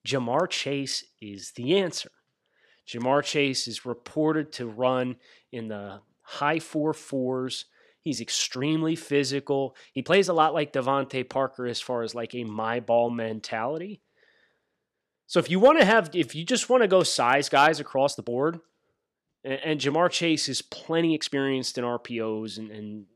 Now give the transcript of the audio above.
Jamar Chase is the answer. Jamar Chase is reported to run in the high 4 fours. He's extremely physical. He plays a lot like Devontae Parker as far as like a my ball mentality. So if you want to have, if you just want to go size guys across the board, and Jamar Chase is plenty experienced in RPOs and, and